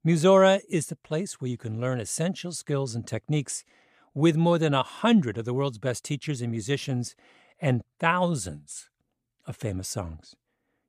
Musora is the place where you can learn essential skills and techniques, with more than a hundred of the world's best teachers and musicians, and thousands of famous songs.